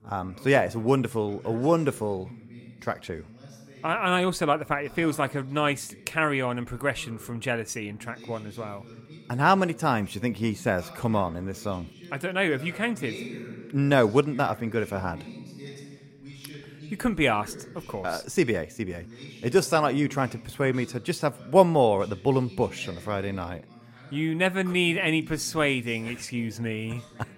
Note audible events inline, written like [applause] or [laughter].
so yeah, it's a wonderful, a wonderful track too. And I also like the fact it feels like a nice carry on and progression from Jealousy in track one as well. And how many times do you think he says, come on, in this song? I don't know. Have you counted? No. Wouldn't that have been good if I had? You couldn't be asked, of course. Uh, CBA, CBA. It does sound like you trying to persuade me to just have one more at the Bull and Bush on a Friday night. You never need any persuading, excuse me. [laughs]